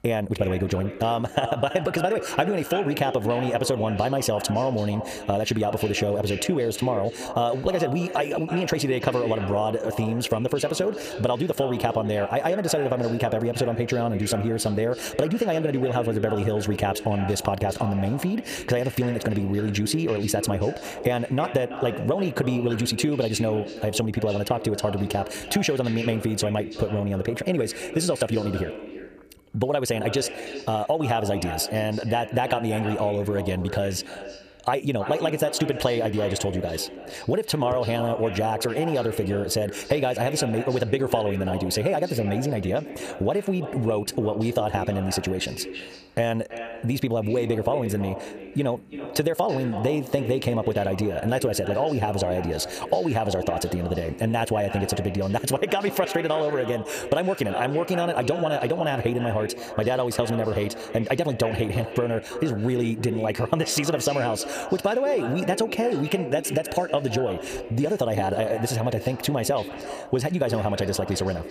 and which by the way, go join. Um, but because by the way, I'm doing a full recap of Rony episode one by myself tomorrow morning. Uh, that should be out before the show. Episode two airs tomorrow. Uh, like I said, we I me and Tracy today cover a lot of broad themes from the first episode, but I'll do the full recap on there. I, I haven't decided if I'm going to recap every episode on Patreon and do some here, some there, but I do think I am going to do Real Housewives of Beverly Hills recaps on this podcast on the main feed because I have a feeling it's going to be really juicy, or at least that's my hope. And not that like Roni could be really juicy too, but I just know. I have so many people I want to talk to. It's hard to recap two shows on the main feed, so I might put Rony on the Patreon. Anyways, this is all stuff you don't need to hear. But what I was saying, I just uh, all we have is ideas, and that that got me angry all over again because I, you know, like like it's that stupid play idea I just told you guys. What if tomorrow Hannah or Jax or any other figure said, "Hey guys, I have this amazing or with a bigger following than I do. Say, hey, I got this amazing idea. What if we wrote what we thought happened in these situations, and these people have way bigger followings than me? You know." To their following, they think they came up with that idea, and that's what I said. Like all we have is our ideas, all we have is our thoughts at the end of the day, and that's why I think it's such a big deal, and that's why it got me frustrated all over again. But I'm working it. I'm working on it. I don't want to. I don't want to have hate in my heart. My dad always tells me never hate, and I definitely don't hate Hannah Berner. I just really didn't like her on this season of Summer House. Which, by the way, we that's okay. We can. That's that's part of the joy. The other thought I had, I, this is how much I think to myself, was how, you guys know how much I dislike Lisa Renna.